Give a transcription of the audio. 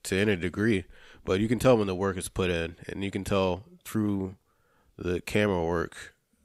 to any degree, but you can tell when the work is put in and you can tell through the camera work